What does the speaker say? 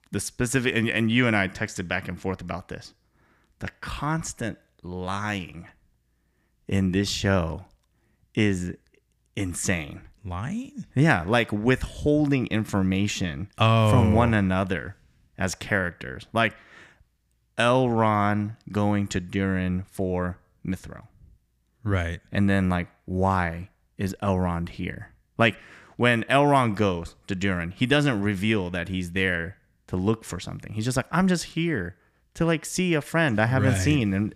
The specific and, and you and I texted back and forth about this. The constant lying in this show is insane. Lying? Yeah, like withholding information oh. from one another as characters. Like Elrond going to Durin for Mithril, right? And then, like, why is Elrond here? Like, when Elrond goes to Durin, he doesn't reveal that he's there to look for something. He's just like, "I'm just here to like see a friend I haven't right. seen in